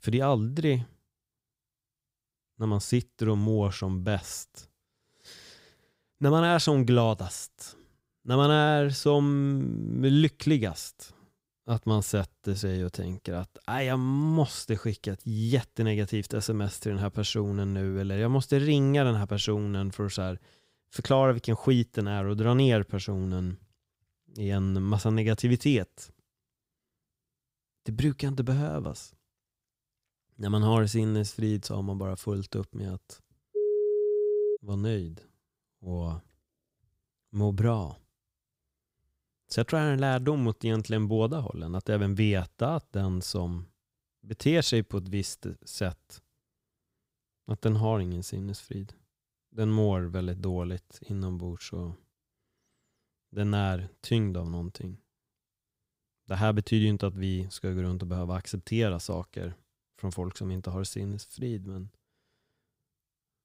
för det är aldrig när man sitter och mår som bäst när man är som gladast när man är som lyckligast att man sätter sig och tänker att jag måste skicka ett jättenegativt sms till den här personen nu eller jag måste ringa den här personen för att förklara vilken skit den är och dra ner personen i en massa negativitet det brukar inte behövas när man har sinnesfrid så har man bara fullt upp med att vara nöjd och må bra. Så jag tror att det här är en lärdom mot egentligen båda hållen. Att även veta att den som beter sig på ett visst sätt, att den har ingen sinnesfrid. Den mår väldigt dåligt inombords och den är tyngd av någonting. Det här betyder ju inte att vi ska gå runt och behöva acceptera saker från folk som inte har sinnesfrid, men